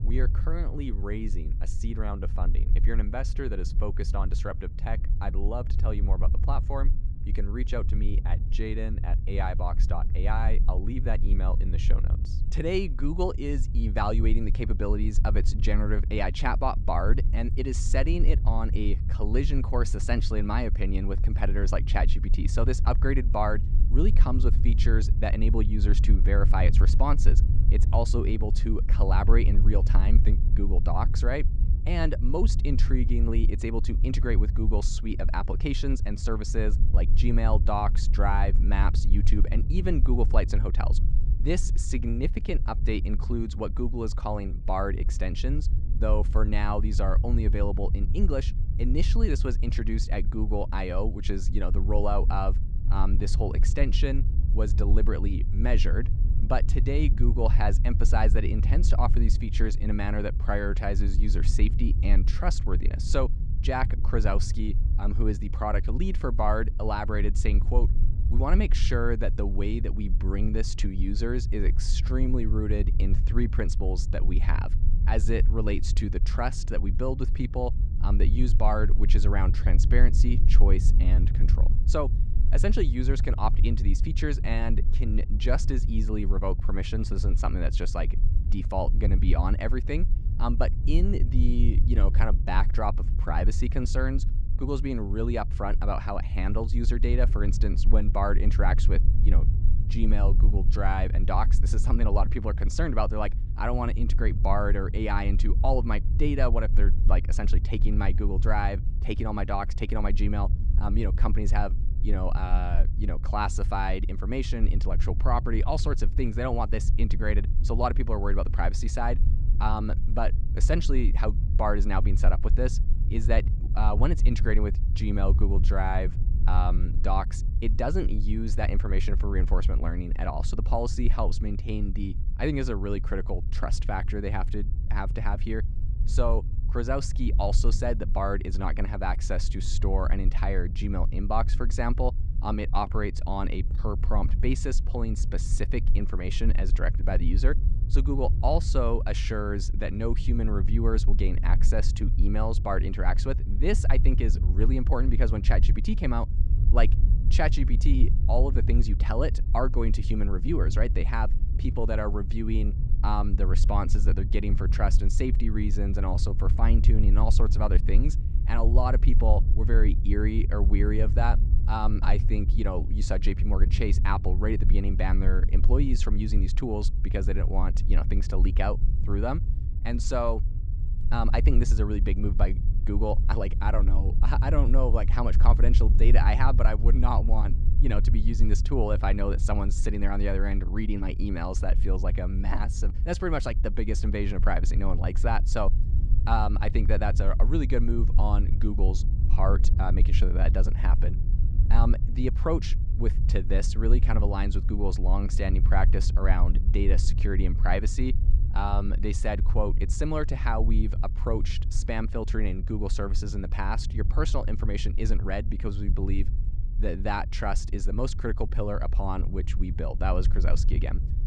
We are currently raising a seed round of funding. If you're an investor that is focused on disruptive tech, I'd love to tell you more about the platform. You can reach out to me at jaden at AIbox.ai. I'll leave that email in the show notes. Today, Google is evaluating the capabilities of its generative AI chatbot, Bard, and it is setting it on a collision course, essentially, in my opinion, with competitors like ChatGPT. So, this upgraded Bard really comes with features that enable users to verify its responses it's also able to collaborate in real time think google docs right and most intriguingly it's able to integrate with google's suite of applications and services like gmail docs drive maps youtube and even google flights and hotels this significant update includes what google is calling bard extensions though for now these are only available in english initially this was introduced at google io which is you know the rollout of um, this whole extension was deliberately measured but today google has emphasized that it intends to offer these features in a manner that prioritizes user safety and trustworthiness so jack krasowski um, who is the product lead for bard elaborated saying quote we want to make sure that the way that we bring this to users is extremely rooted in three principles that we have as it relates to the trust that we build with people um, that use bard which is around transparency choice and control so essentially users can opt into these features and can just as easily revoke permissions This isn't something that's just like default going to be on everything um, but in the you know kind of backdrop of privacy concerns google's being really upfront about how it handles user data for instance when bard interacts with you know gmail google drive and docs this is something a lot of people are concerned about they're like i don't want to integrate bard or ai into all of my data what if they're like essentially taking my google drive taking all my docs taking all my gmail um, you know companies have you know, uh, you know, classified information, intellectual property, all sorts of things. They don't want this integrated. So a lot of people are worried about the privacy side. Um, but essentially, how Bard is now being set up with this is that uh, when it's integrating with Gmail, Google Drive, um, Docs, it doesn't use that information for reinforcement learning at all. So the policy helps maintain the. I think is a really critical trust factor they have to have to have here. So. Krasowski also said that Bard is not going to have access to store an entire Gmail inbox, for example. Um, it operates on a per prompt basis, pulling specific information as directed by the user. So, Google also assures that no human reviewers will gain access to emails Bard interacts with. This, I think, is really important because when ChatGPT came out, like ChatGPT, all of the things you tell it are going to human reviewers, right? They have people that are reviewing. Um, the responses that they're getting for trust and safety reasons and also for fine-tuning and all sorts of other things and a lot of people were very eerie or weary of that um, i think you know you saw jp morgan chase apple right at the beginning ban their employees from using these tools because they didn't want you know things to leak out through them and so um, i think this is a really big move by google i like i don't know i don't know like how much confidential data i have but i would not want you know, to be using this tool, if I know that someone's sitting there on the other end reading my emails, that feels like a massive. That's pretty much like the biggest invasion of privacy. No one likes that. So, um, I think that that's a, a really good move on Google's part, uh, making sure that that doesn't happen. Um, the approach with to this really kind of aligns with Google's longstanding practice around data security and privacy. Um, they said, "quote It's similar to how we've approached spam filtering in Google services in the past. Your personal information isn't read because we believe." That, that trust is the most critical pillar upon which we build. That was Krasowski again.